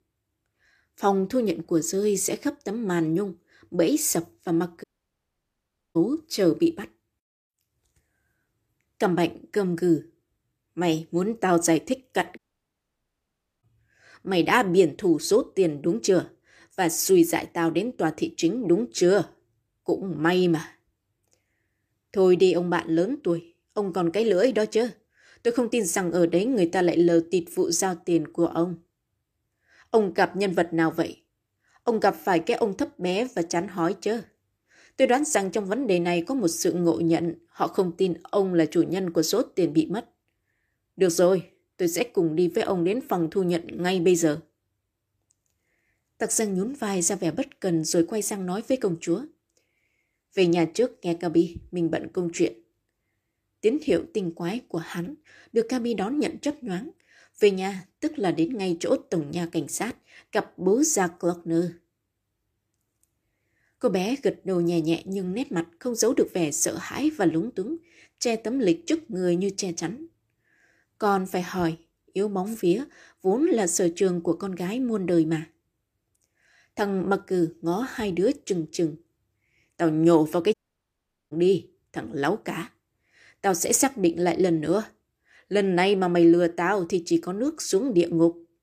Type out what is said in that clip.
Phòng thu nhận của rơi sẽ khắp tấm màn nhung, bẫy sập và mặc cơ khấu chờ bị bắt. Cầm bệnh cầm gừ. Mày muốn tao giải thích cặn Mày đã biển thủ số tiền đúng chưa? Và xùi dại tao đến tòa thị chính đúng chưa? Cũng may mà. Thôi đi ông bạn lớn tuổi, ông còn cái lưỡi đó chứ tôi không tin rằng ở đấy người ta lại lờ tịt vụ giao tiền của ông ông gặp nhân vật nào vậy ông gặp phải cái ông thấp bé và chán hói chớ tôi đoán rằng trong vấn đề này có một sự ngộ nhận họ không tin ông là chủ nhân của số tiền bị mất được rồi tôi sẽ cùng đi với ông đến phòng thu nhận ngay bây giờ tặc dân nhún vai ra vẻ bất cần rồi quay sang nói với công chúa về nhà trước nghe ca bi mình bận công chuyện Tiến hiệu tình quái của hắn được Kami đón nhận chấp nhoáng. Về nhà, tức là đến ngay chỗ tổng nhà cảnh sát gặp bố già Klockner. Cô bé gật đầu nhẹ nhẹ nhưng nét mặt không giấu được vẻ sợ hãi và lúng túng, che tấm lịch trước người như che chắn. Còn phải hỏi, yếu bóng vía vốn là sở trường của con gái muôn đời mà. Thằng mặc cử ngó hai đứa trừng trừng. Tao nhổ vào cái cùng đi, thằng láo cá tao sẽ xác định lại lần nữa. Lần này mà mày lừa tao thì chỉ có nước xuống địa ngục.